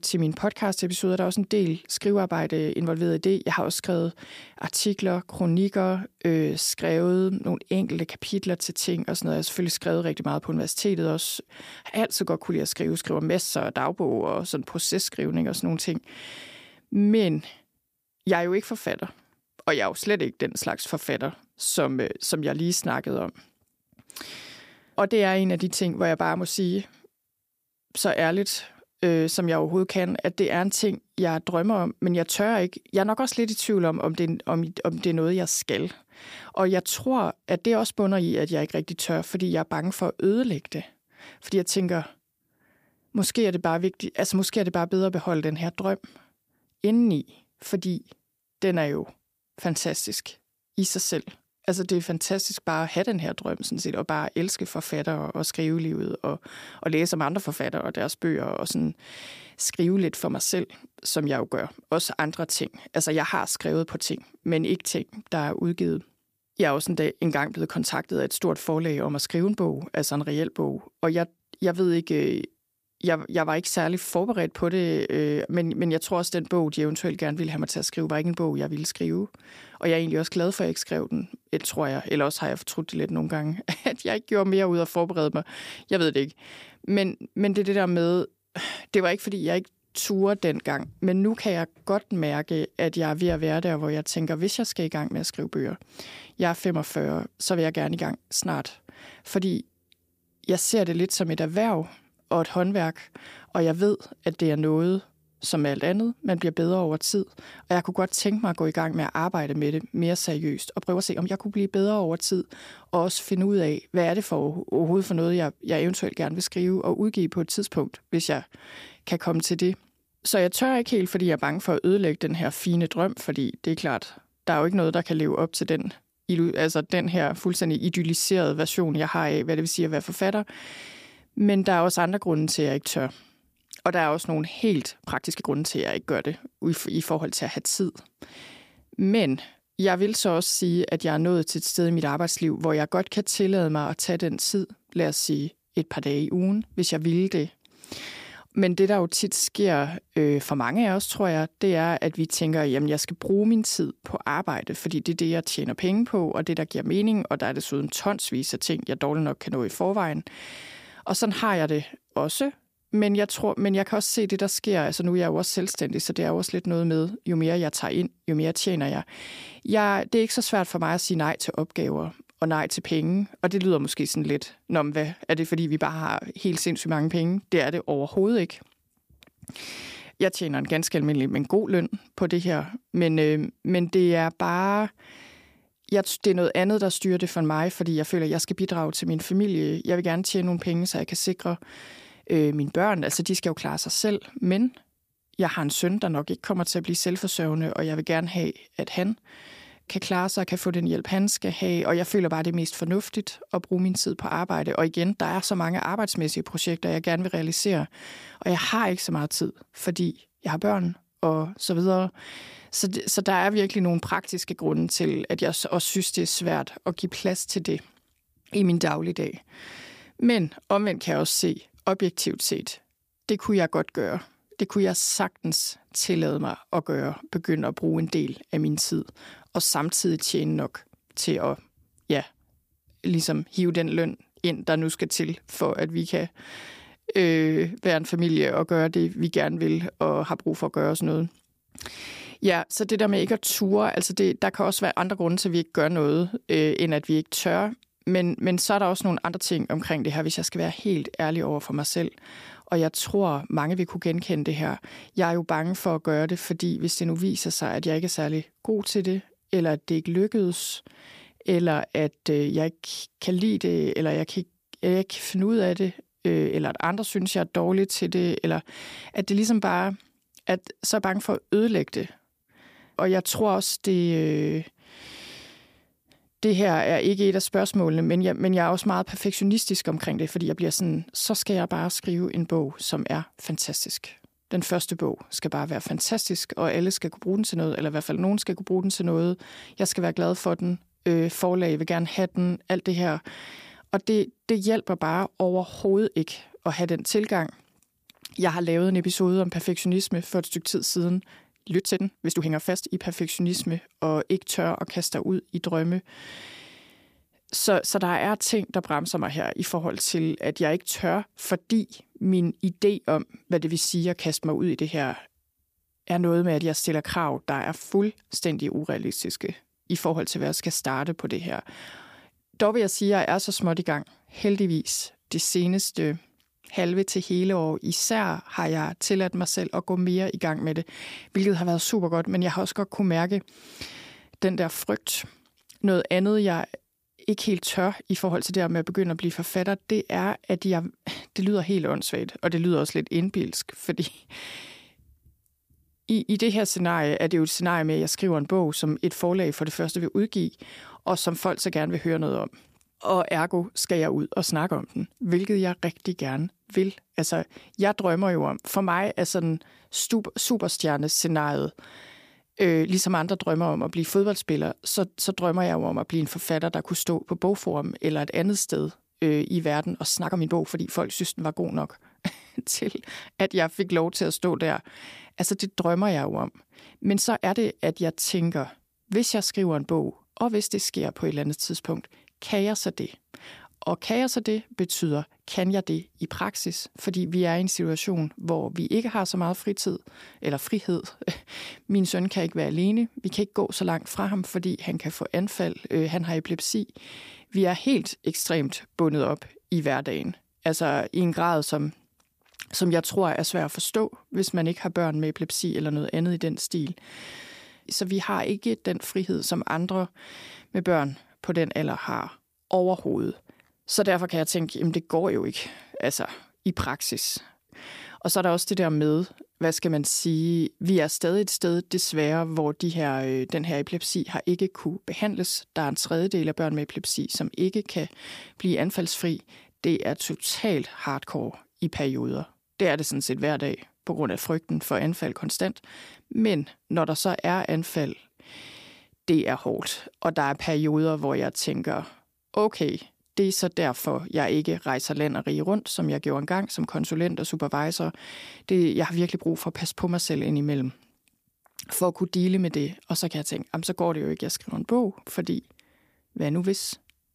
til min podcast episode, der er også en del skrivearbejde involveret i det. Jeg har også skrevet artikler, kronikker, øh, skrevet nogle enkelte kapitler til ting og sådan noget. Jeg har selvfølgelig skrevet rigtig meget på universitetet også. Alt så altid godt kunne lide at skrive. jeg skrive, skriver masser af dagbog og sådan processkrivning og sådan nogle ting. Men jeg er jo ikke forfatter, og jeg er jo slet ikke den slags forfatter, som, som, jeg lige snakkede om. Og det er en af de ting, hvor jeg bare må sige så ærligt, øh, som jeg overhovedet kan, at det er en ting, jeg drømmer om, men jeg tør ikke. Jeg er nok også lidt i tvivl om om det, om, om det, er noget, jeg skal. Og jeg tror, at det også bunder i, at jeg ikke rigtig tør, fordi jeg er bange for at ødelægge det. Fordi jeg tænker, måske er det bare, vigtigt, altså måske er det bare bedre at beholde den her drøm, indeni, fordi den er jo fantastisk i sig selv. Altså, det er fantastisk bare at have den her drøm, sådan set, og bare elske forfattere og skrive livet, og, og læse om andre forfattere og deres bøger, og sådan, skrive lidt for mig selv, som jeg jo gør. Også andre ting. Altså, jeg har skrevet på ting, men ikke ting, der er udgivet. Jeg er også engang en blevet kontaktet af et stort forlag om at skrive en bog, altså en reel bog, og jeg, jeg ved ikke, jeg, jeg, var ikke særlig forberedt på det, øh, men, men, jeg tror også, at den bog, de eventuelt gerne ville have mig til at skrive, var ikke en bog, jeg ville skrive. Og jeg er egentlig også glad for, at jeg ikke skrev den, Eller, tror jeg. Eller også har jeg fortrudt det lidt nogle gange, at jeg ikke gjorde mere ud af at forberede mig. Jeg ved det ikke. Men, men det det der med, det var ikke, fordi jeg ikke turde dengang. Men nu kan jeg godt mærke, at jeg er ved at være der, hvor jeg tænker, hvis jeg skal i gang med at skrive bøger, jeg er 45, så vil jeg gerne i gang snart. Fordi jeg ser det lidt som et erhverv, og et håndværk, og jeg ved, at det er noget, som alt andet, man bliver bedre over tid. Og jeg kunne godt tænke mig at gå i gang med at arbejde med det mere seriøst, og prøve at se, om jeg kunne blive bedre over tid, og også finde ud af, hvad er det for, overhovedet for noget, jeg, jeg eventuelt gerne vil skrive og udgive på et tidspunkt, hvis jeg kan komme til det. Så jeg tør ikke helt, fordi jeg er bange for at ødelægge den her fine drøm, fordi det er klart, der er jo ikke noget, der kan leve op til den, altså den her fuldstændig idylliserede version, jeg har af, hvad det vil sige at være forfatter. Men der er også andre grunde til, at jeg ikke tør. Og der er også nogle helt praktiske grunde til, at jeg ikke gør det, i forhold til at have tid. Men jeg vil så også sige, at jeg er nået til et sted i mit arbejdsliv, hvor jeg godt kan tillade mig at tage den tid, lad os sige et par dage i ugen, hvis jeg ville det. Men det, der jo tit sker øh, for mange af os, tror jeg, det er, at vi tænker, at jeg skal bruge min tid på arbejde, fordi det er det, jeg tjener penge på, og det, der giver mening, og der er desuden tonsvis af ting, jeg dårligt nok kan nå i forvejen. Og sådan har jeg det også. Men jeg, tror, men jeg kan også se det, der sker. Altså nu er jeg jo også selvstændig, så det er jo også lidt noget med, jo mere jeg tager ind, jo mere jeg tjener jeg. jeg. Det er ikke så svært for mig at sige nej til opgaver og nej til penge. Og det lyder måske sådan lidt, når hvad er det, fordi vi bare har helt sindssygt mange penge? Det er det overhovedet ikke. Jeg tjener en ganske almindelig, men god løn på det her. men, øh, men det er bare... Det er noget andet, der styrer det for mig, fordi jeg føler, at jeg skal bidrage til min familie. Jeg vil gerne tjene nogle penge, så jeg kan sikre mine børn. Altså, de skal jo klare sig selv, men jeg har en søn, der nok ikke kommer til at blive selvforsørgende, og jeg vil gerne have, at han kan klare sig og kan få den hjælp, han skal have. Og jeg føler bare, det er mest fornuftigt at bruge min tid på arbejde. Og igen, der er så mange arbejdsmæssige projekter, jeg gerne vil realisere, og jeg har ikke så meget tid, fordi jeg har børn og så videre. Så, så der er virkelig nogle praktiske grunde til, at jeg også synes, det er svært at give plads til det i min dagligdag. Men omvendt kan jeg også se, objektivt set, det kunne jeg godt gøre. Det kunne jeg sagtens tillade mig at gøre, begynde at bruge en del af min tid, og samtidig tjene nok til at ja ligesom hive den løn ind, der nu skal til, for at vi kan være en familie og gøre det, vi gerne vil og har brug for at gøre os noget. Ja, så det der med ikke at ture, altså det, der kan også være andre grunde til, at vi ikke gør noget, end at vi ikke tør. Men, men så er der også nogle andre ting omkring det her, hvis jeg skal være helt ærlig over for mig selv. Og jeg tror, mange vil kunne genkende det her. Jeg er jo bange for at gøre det, fordi hvis det nu viser sig, at jeg ikke er særlig god til det, eller at det ikke lykkedes, eller at jeg ikke kan lide det, eller jeg kan ikke jeg kan finde ud af det. Øh, eller at andre synes jeg er dårligt til det eller at det ligesom bare at så bange for at ødelægge det og jeg tror også det øh, det her er ikke et af spørgsmålene men jeg, men jeg er også meget perfektionistisk omkring det fordi jeg bliver sådan så skal jeg bare skrive en bog som er fantastisk den første bog skal bare være fantastisk og alle skal kunne bruge den til noget eller i hvert fald nogen skal kunne bruge den til noget jeg skal være glad for den øh, forlaget vil gerne have den Alt det her og det, det hjælper bare overhovedet ikke at have den tilgang. Jeg har lavet en episode om perfektionisme for et stykke tid siden. Lyt til den, hvis du hænger fast i perfektionisme og ikke tør at kaste dig ud i drømme. Så, så der er ting, der bremser mig her i forhold til, at jeg ikke tør, fordi min idé om, hvad det vil sige at kaste mig ud i det her, er noget med, at jeg stiller krav, der er fuldstændig urealistiske i forhold til, hvad jeg skal starte på det her. Dog vil jeg sige, at jeg er så småt i gang. Heldigvis det seneste halve til hele år, især har jeg tilladt mig selv at gå mere i gang med det, hvilket har været super godt, men jeg har også godt kunne mærke den der frygt. Noget andet, jeg ikke helt tør i forhold til det med at begynde at blive forfatter, det er, at jeg, det lyder helt åndssvagt, og det lyder også lidt indbilsk, fordi i, I det her scenarie er det jo et scenarie med, at jeg skriver en bog, som et forlag for det første vil udgive, og som folk så gerne vil høre noget om. Og ergo skal jeg ud og snakke om den, hvilket jeg rigtig gerne vil. Altså, jeg drømmer jo om, for mig er sådan scenariet, superstjernescenarie, øh, ligesom andre drømmer om at blive fodboldspiller, så, så drømmer jeg jo om at blive en forfatter, der kunne stå på bogforum eller et andet sted øh, i verden og snakke om min bog, fordi folk synes, den var god nok til, til at jeg fik lov til at stå der. Altså, det drømmer jeg jo om. Men så er det, at jeg tænker, hvis jeg skriver en bog, og hvis det sker på et eller andet tidspunkt, kan jeg så det? Og kan jeg så det betyder, kan jeg det i praksis? Fordi vi er i en situation, hvor vi ikke har så meget fritid eller frihed. Min søn kan ikke være alene. Vi kan ikke gå så langt fra ham, fordi han kan få anfald. Han har epilepsi. Vi er helt ekstremt bundet op i hverdagen. Altså, i en grad som som jeg tror er svært at forstå, hvis man ikke har børn med epilepsi eller noget andet i den stil. Så vi har ikke den frihed, som andre med børn på den alder har overhovedet. Så derfor kan jeg tænke, at det går jo ikke altså, i praksis. Og så er der også det der med, hvad skal man sige, vi er stadig et sted desværre, hvor de her, den her epilepsi har ikke kunne behandles. Der er en tredjedel af børn med epilepsi, som ikke kan blive anfaldsfri. Det er totalt hardcore i perioder, det er det sådan set hver dag, på grund af frygten for anfald konstant. Men når der så er anfald, det er hårdt. Og der er perioder, hvor jeg tænker, okay, det er så derfor, jeg ikke rejser land og rige rundt, som jeg gjorde engang som konsulent og supervisor. Det, jeg har virkelig brug for at passe på mig selv indimellem. For at kunne dele med det. Og så kan jeg tænke, jamen, så går det jo ikke, jeg skriver en bog, fordi hvad nu hvis...